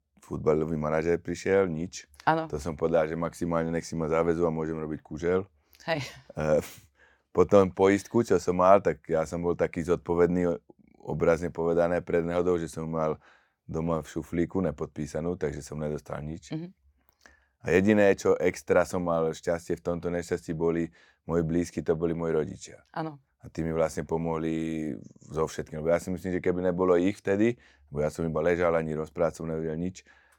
futbalový manažér prišiel, nič. Ano. To som povedal, že maximálne nech si ma záväzu a môžem robiť kužel. E, po Potom poistku, čo som mal, tak ja som bol taký zodpovedný obrazne povedané pred nehodou, že som mal doma v šuflíku nepodpísanú, takže som nedostal nič. Mm-hmm. A jediné, čo extra som mal šťastie v tomto nešťastí boli moji blízky, to boli moji rodičia. Áno. A tí mi vlastne pomohli zo všetkým, lebo ja si myslím, že keby nebolo ich vtedy, bo ja som iba ležal, ani rozprácu, nevedel nič,